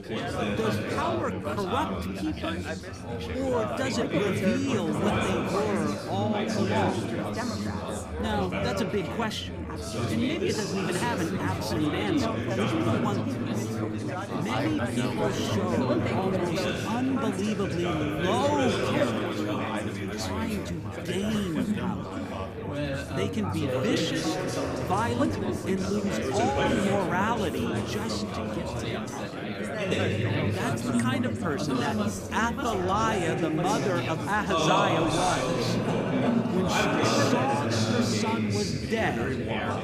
Does power corrupt people or does it reveal what they were all along? Now, that's a big question, and maybe it doesn't even have an absolute answer, but we do know one thing many people show almost unbelievably low character trying to gain power. They can be vicious, violent, and lose all morality just to get to the top. That's the kind of person that Athaliah, the mother of Ahaziah, was. When she saw that her son was dead